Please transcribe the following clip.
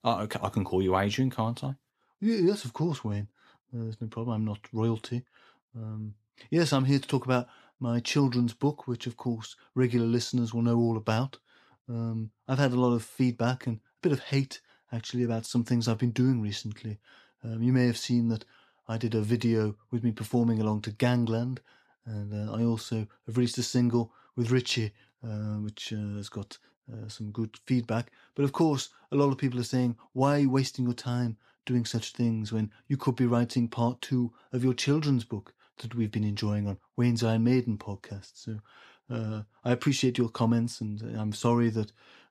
I, okay. I can call you Adrian, can't I? Yeah, yes, of course, Wayne. Uh, there's no problem. I'm not royalty. Um, yes, I'm here to talk about my children's book, which of course, regular listeners will know all about. Um, I've had a lot of feedback and, a bit of hate actually about some things I've been doing recently. Um, you may have seen that I did a video with me performing along to Gangland, and uh, I also have released a single with Richie, uh, which uh, has got uh, some good feedback. But of course, a lot of people are saying, Why are you wasting your time doing such things when you could be writing part two of your children's book that we've been enjoying on Wayne's Iron Maiden podcast? So uh, I appreciate your comments, and I'm sorry that.